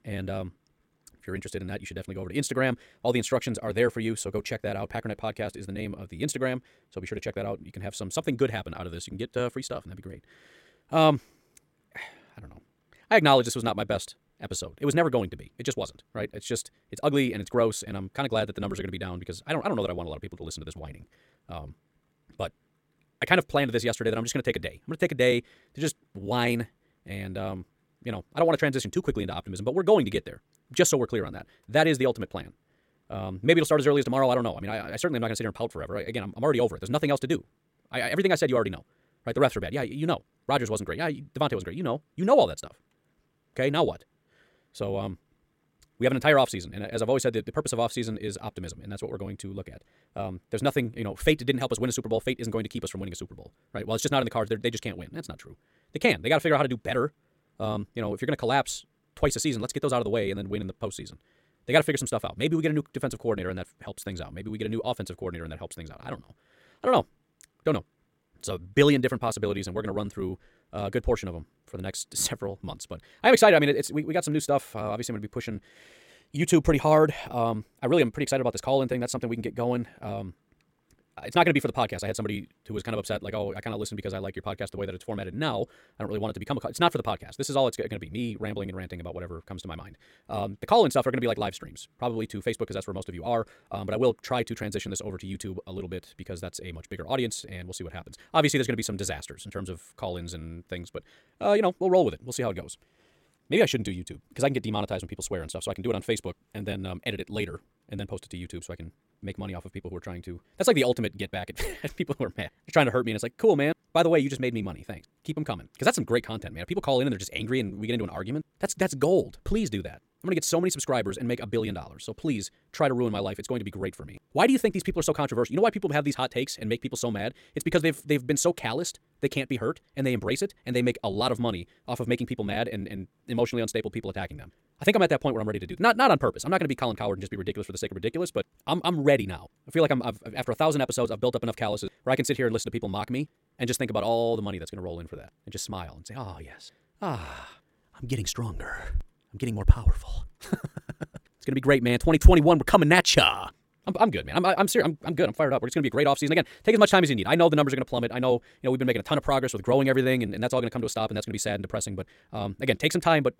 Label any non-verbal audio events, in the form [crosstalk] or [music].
And um, if you're interested in that, you should definitely go over to Instagram. All the instructions are there for you, so go check that out. Packernet Podcast is the name of the Instagram so be sure to check that out. You can have some something good happen out of this. You can get uh, free stuff and that'd be great. Um, I don't know. I acknowledge this was not my best episode. It was never going to be. It just wasn't, right? It's just it's ugly and it's gross and I'm kind of glad that the numbers are going to be down because I don't I don't know that I want a lot of people to listen to this whining. Um, but I kind of planned this yesterday that I'm just going to take a day. I'm going to take a day to just Wine and, um, you know, I don't want to transition too quickly into optimism, but we're going to get there just so we're clear on that. That is the ultimate plan. Um, maybe it'll start as early as tomorrow. I don't know. I mean, I, I certainly am not going to sit here and pout forever. I, again, I'm, I'm already over it. There's nothing else to do. I, I, everything I said, you already know, right? The refs are bad. Yeah, you know. Rogers wasn't great. Yeah, Devontae wasn't great. You know, you know all that stuff. Okay, now what? So, um, we have an entire offseason. And as I've always said, the, the purpose of offseason is optimism. And that's what we're going to look at. Um, there's nothing, you know, fate didn't help us win a Super Bowl. Fate isn't going to keep us from winning a Super Bowl, right? Well, it's just not in the cards. They're, they just can't win. That's not true. They can. They got to figure out how to do better. Um, you know, if you're going to collapse twice a season, let's get those out of the way and then win in the postseason they gotta figure some stuff out maybe we get a new defensive coordinator and that f- helps things out maybe we get a new offensive coordinator and that helps things out i don't know i don't know don't know it's a billion different possibilities and we're gonna run through a good portion of them for the next several months but i am excited i mean it, it's we, we got some new stuff uh, obviously i'm gonna be pushing youtube pretty hard um, i really am pretty excited about this call-in thing that's something we can get going um, it's not going to be for the podcast. I had somebody who was kind of upset, like, oh, I kind of listen because I like your podcast the way that it's formatted now. I don't really want it to become a call. Co- it's not for the podcast. This is all it's going to be me rambling and ranting about whatever comes to my mind. Um, the call and stuff are going to be like live streams, probably to Facebook because that's where most of you are. Um, but i will try to transition this over to youtube a little bit because that's a much bigger audience and we'll see what happens obviously there's going to be some disasters in terms of call-ins and things but uh, you know we'll roll with it we'll see how it goes maybe i shouldn't do youtube because i can get demonetized when people swear and stuff so i can do it on facebook and then um, edit it later and then post it to youtube so i can make money off of people who are trying to that's like the ultimate get back at [laughs] people who are mad you're trying to hurt me and it's like cool man by the way you just made me money thanks keep them coming cuz that's some great content man if people call in and they're just angry and we get into an argument that's that's gold please do that i'm going to get so many subscribers and make a billion dollars so please try to ruin my life it's going to be great for me why do you think these people are so controversial you know why people have these hot takes and make people so mad it's because they've they've been so calloused they can't be hurt and they embrace it and they make a lot of money off of making people mad and, and emotionally unstable people attacking them, I think I'm at that point where I'm ready to do th- not not on purpose. I'm not going to be Colin Coward and just be ridiculous for the sake of ridiculous. But I'm I'm ready now. I feel like I'm I've, after a thousand episodes. I've built up enough calluses where I can sit here and listen to people mock me, and just think about all the money that's going to roll in for that, and just smile and say, "Oh yes, ah, I'm getting stronger. I'm getting more powerful." [laughs] It's gonna be great, man. Twenty twenty one, we're coming at ya. I'm I'm good, man. I'm I, I'm serious. I'm I'm good. I'm fired up. we It's gonna be a great off season. Again, take as much time as you need. I know the numbers are gonna plummet. I know you know we've been making a ton of progress with growing everything, and, and that's all gonna to come to a stop, and that's gonna be sad and depressing. But um, again, take some time, but